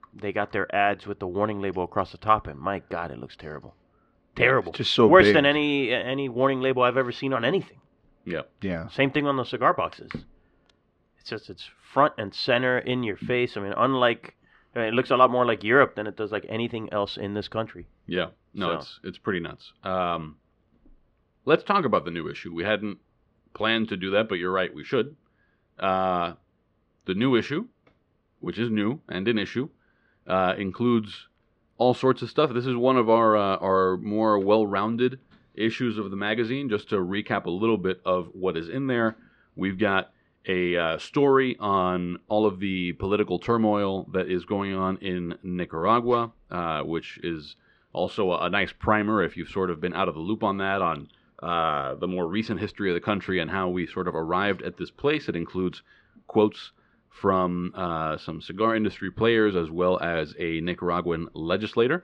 they got their ads with the warning label across the top, and my god, it looks terrible, terrible. It's just so worse big. than any any warning label I've ever seen on anything. Yeah, yeah. Same thing on the cigar boxes. It's just it's front and center in your face. I mean, unlike I mean, it looks a lot more like Europe than it does like anything else in this country. Yeah. No, so. it's, it's pretty nuts. Um, let's talk about the new issue. We hadn't planned to do that, but you're right. We should. Uh, the new issue, which is new and an issue. Uh, includes all sorts of stuff this is one of our uh, our more well-rounded issues of the magazine just to recap a little bit of what is in there we've got a uh, story on all of the political turmoil that is going on in Nicaragua uh, which is also a, a nice primer if you've sort of been out of the loop on that on uh, the more recent history of the country and how we sort of arrived at this place it includes quotes, from uh, some cigar industry players as well as a nicaraguan legislator